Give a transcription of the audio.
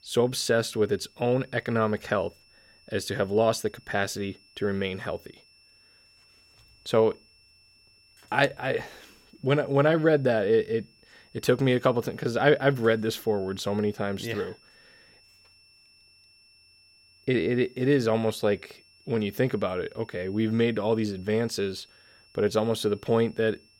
so obsessed with its own economic health as to have lost the capacity to remain healthy so i, I when i when i read that it it, it took me a couple of times because i i've read this forward so many times yeah. through it it it is almost like when you think about it okay we've made all these advances but it's almost to the point that